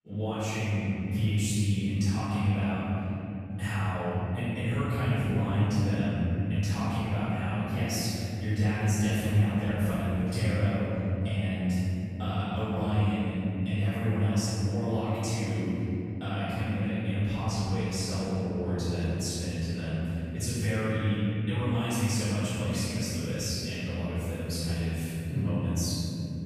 watching the HC and talking about how and and her kind of lying to them and talking about how yes, your dad is definitely out there fighting with Darrow and. Uh, Orion and everyone else and warlock to uh, kind of in a, in a positive way to sell the war to them and spin it to them. It's a very, it reminds me so much of like CS Lewis and a lot of those kind of mm. moments